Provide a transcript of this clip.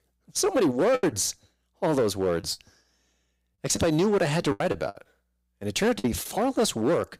So many words, all those words. Except I knew what I had to write about, and it turned out to be far less work